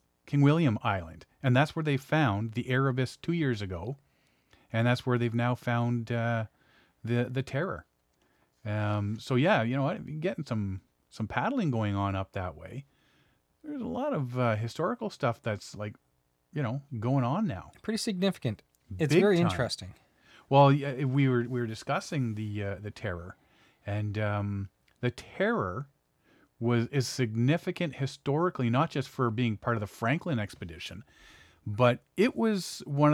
King William Island, and that's where they found the Erebus two years ago, and that's where they've now found uh, the the Terror. Um, so yeah, you know, getting some some paddling going on up that way. There's a lot of uh, historical stuff that's like, you know, going on now. Pretty significant. Big it's very time. interesting. Well, yeah, we were we were discussing the uh, the terror, and um, the terror was is significant historically, not just for being part of the Franklin expedition, but it was one